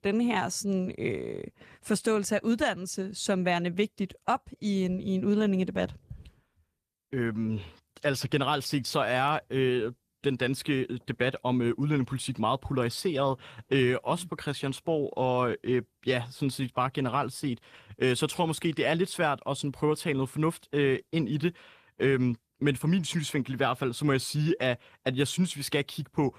den her sådan, øh, forståelse af uddannelse, som værende vigtigt op i en, i en udlændingedebat? Øhm, altså generelt set, så er øh, den danske debat om øh, udlændingepolitik meget polariseret. Øh, også på Christiansborg. Og øh, ja, sådan set bare generelt set, så jeg tror måske, det er lidt svært at prøve at tage noget fornuft ind i det. Men fra min synsvinkel i hvert fald, så må jeg sige, at jeg synes, vi skal kigge på